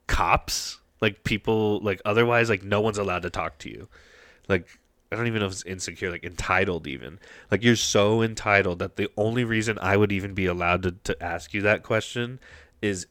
cops? Like people like otherwise like no one's allowed to talk to you. Like I don't even know if it's insecure, like entitled even. Like you're so entitled that the only reason I would even be allowed to, to ask you that question is